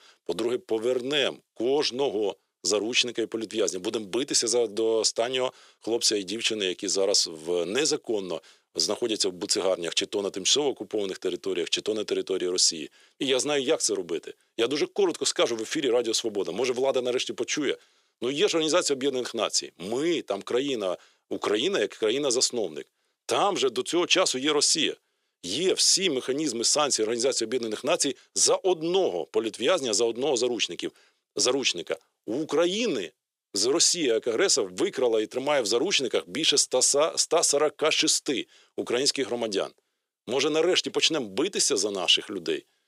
по-друге, повернемо кожного. Заручника і політв'язня, будемо битися за до останнього хлопця і дівчини, які зараз в незаконно знаходяться в буцегарнях, чи то на тимчасово окупованих територіях, чи то на території Росії. І я знаю, як це робити. Я дуже коротко скажу в ефірі Радіо Свобода. Може, влада нарешті почує. Ну є ж організація Об'єднаних Націй. Ми там країна Україна як країна-засновник. Там же до цього часу є Росія. Є всі механізми санкцій організації Об'єднаних Націй за одного політв'язня, за одного заручників. Заручника в Україні з Росія, як агресор викрала і тримає в заручниках більше 100, 146 українських громадян. Може нарешті почнемо битися за наших людей?